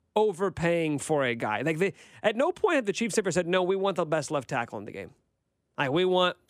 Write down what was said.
overpaying for a guy. Like they, at no point have the Chiefs ever said, "No, we want the best left tackle in the game." I, right, we want.